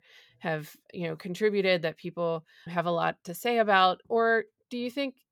have, you know, contributed that people have a lot to say about, or do you think